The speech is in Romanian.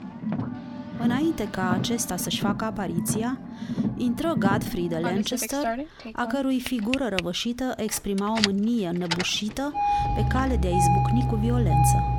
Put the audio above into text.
Înainte ca acesta să-și facă apariția, intră Godfrey de Lanchester, a cărui figură răvășită exprima o mânie nebușită pe cale de a izbucni cu violență.